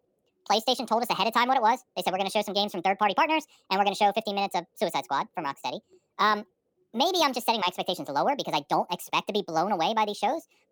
playstation told us ahead of time what it was they said we're going to show some games from third-party partners and we're going to show 15 minutes of suicide squad from rocksteady um maybe i'm just setting my expectations lower because i don't expect to be blown away by these shows